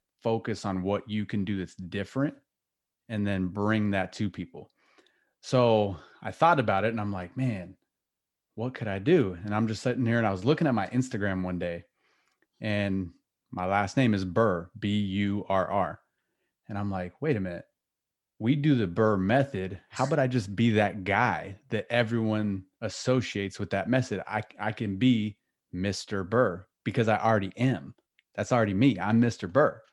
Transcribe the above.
focus on what you can do that's different and then bring that to people. So I thought about it and I'm like, man, what could I do? And I'm just sitting here and I was looking at my Instagram one day. And my last name is Burr, B U R R. And I'm like, wait a minute. We do the Burr method. How about I just be that guy that everyone associates with that method? I, I can be Mr. Burr because I already am. That's already me. I'm Mr. Burr.